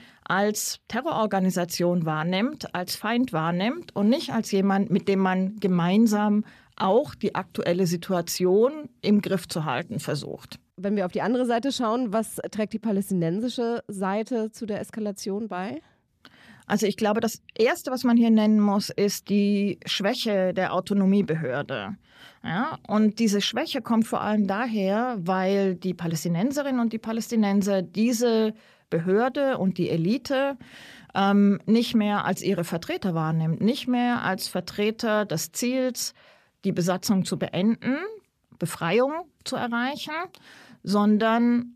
als Terrororganisation wahrnimmt, als Feind wahrnimmt und nicht als jemand, mit dem man gemeinsam auch die aktuelle Situation im Griff zu halten versucht. Wenn wir auf die andere Seite schauen, was trägt die palästinensische Seite zu der Eskalation bei? Also ich glaube, das Erste, was man hier nennen muss, ist die Schwäche der Autonomiebehörde. Ja, und diese Schwäche kommt vor allem daher, weil die Palästinenserinnen und die Palästinenser diese Behörde und die Elite ähm, nicht mehr als ihre Vertreter wahrnimmt, nicht mehr als Vertreter des Ziels, die Besatzung zu beenden, Befreiung zu erreichen, sondern